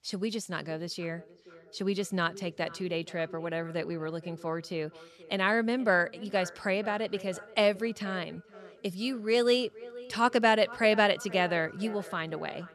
should we just not go this year should we just not take that two day trip or whatever that we were looking forward to and i remember you guys pray about it because every time if you really talk about it pray about it together you will find a way